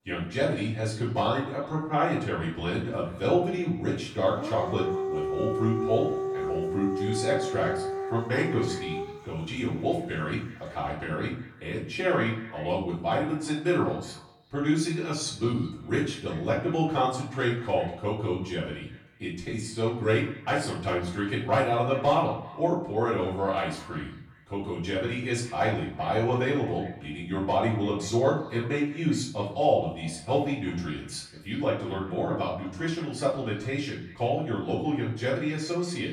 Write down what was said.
Youngevity has combined a proprietary blend of velvety, rich dark chocolate with whole fruit pulp and whole fruit juice extracts from mangosteen, goji, or wolfberry, acai berry. And cherry, along with vitamins and minerals, producing a smooth, rich, delectable concentrate called Cocogevity. It tastes so great, I sometimes drink it right out of the bottle or pour it over ice cream. Cocogevity is highly bioavailable, meaning your body will absorb and make use of all of these healthy nutrients. If you'd like to learn more about nutritional supplementation, call your local longevity